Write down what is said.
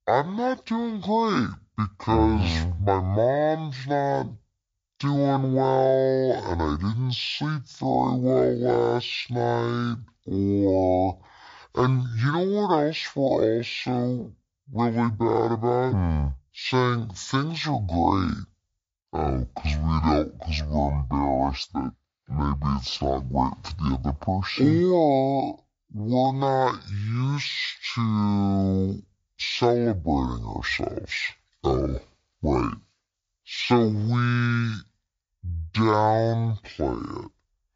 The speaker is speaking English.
I'm not doing great because mm-hmm. my mom's not Doing well, and I didn't sleep very well last night. Or, and you know what else we're also really bad about? Hmm. Saying things are great. Oh, because we don't, because we're embarrassed that maybe it's not great for the other person. Or we're not used to celebrating ourselves. Oh, right. So we downplay it.